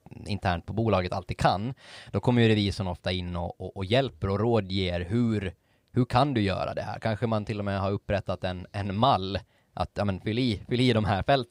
internt på bolaget alltid kan. Då kommer ju revisorn ofta in och, och, och hjälper och rådger hur, hur kan du göra det här? Kanske man till och med har upprättat en, en mall att ja men fyll i, fyll i de här